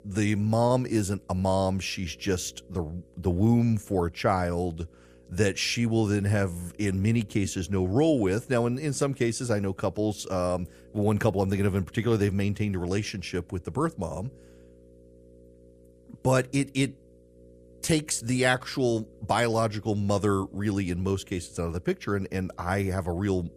the mom isn't a mom she's just the the womb for a child that she will then have in many cases no role with. Now, in, in some cases, I know couples. Um, one couple I'm thinking of in particular, they've maintained a relationship with the birth mom. But it it takes the actual biological mother really in most cases out of the picture, and and I have a real